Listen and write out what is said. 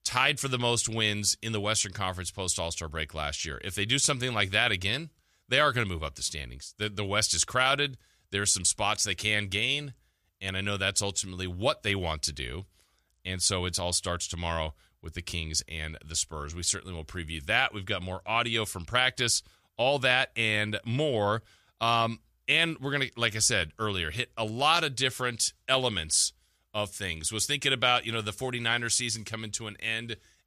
tied for the most wins in the Western Conference post all-Star break last year. if they do something like that again, they are going to move up the standings the, the West is crowded there are some spots they can gain and I know that's ultimately what they want to do and so it's all starts tomorrow with the Kings and the Spurs We certainly will preview that we've got more audio from practice, all that and more um, and we're gonna like I said earlier hit a lot of different elements. Of things was thinking about, you know, the 49er season coming to an end